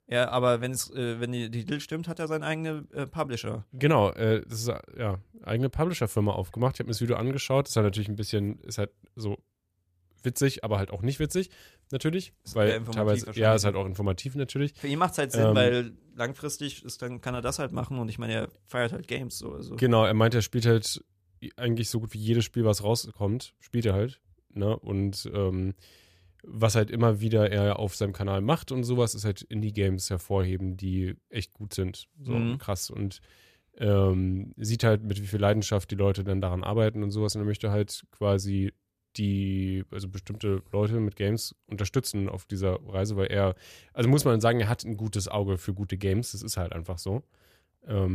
Ja, aber wenn es äh, wenn die titel stimmt, hat er seine eigene äh, Publisher. Genau, äh, das ist äh, ja, eigene Publisher Firma aufgemacht. Ich habe mir das Video angeschaut, das ist halt natürlich ein bisschen, ist halt so witzig, aber halt auch nicht witzig. Natürlich, ist weil teilweise ja, ist halt auch informativ natürlich. Für ihn es halt ähm, Sinn, weil langfristig ist dann kann er das halt machen und ich meine, er feiert halt Games so, also Genau, er meint, er spielt halt eigentlich so gut, wie jedes Spiel was rauskommt, spielt er halt, ne? Und ähm was halt immer wieder er auf seinem Kanal macht und sowas, ist halt Indie-Games hervorheben, die echt gut sind. So mm. krass. Und ähm, sieht halt mit wie viel Leidenschaft die Leute dann daran arbeiten und sowas. Und er möchte halt quasi die, also bestimmte Leute mit Games unterstützen auf dieser Reise, weil er, also muss man sagen, er hat ein gutes Auge für gute Games. Das ist halt einfach so.